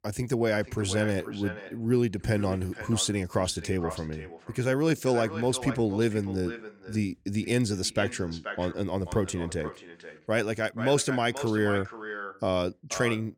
I think the way I present it would really depend on who, who's sitting across the table from me because I really feel like most people live in the the, the ends of the spectrum on on the protein intake right like I, most of my career uh, training